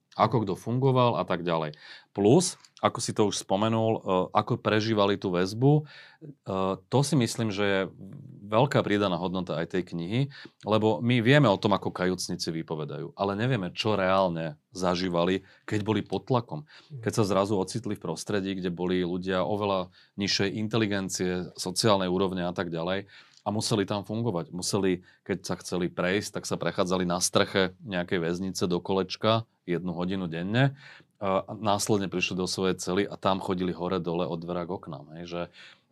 Ako kto fungoval a tak ďalej. Plus, ako si to už spomenul, ako prežívali tú väzbu, to si myslím, že je Veľká pridaná hodnota aj tej knihy, lebo my vieme o tom, ako kajúcnici vypovedajú, ale nevieme, čo reálne zažívali, keď boli pod tlakom. Keď sa zrazu ocitli v prostredí, kde boli ľudia oveľa nižšej inteligencie, sociálnej úrovne a tak ďalej a museli tam fungovať. Museli, keď sa chceli prejsť, tak sa prechádzali na streche nejakej väznice do kolečka jednu hodinu denne a následne prišli do svojej cely a tam chodili hore-dole od dvera k oknám. Že